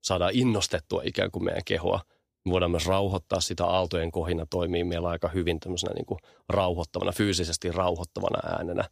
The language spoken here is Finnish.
saadaan innostettua ikään kuin meidän kehoa. Me voidaan myös rauhoittaa sitä aaltojen kohina toimii meillä aika hyvin tämmöisenä niin kuin rauhoittavana, fyysisesti rauhoittavana äänenä.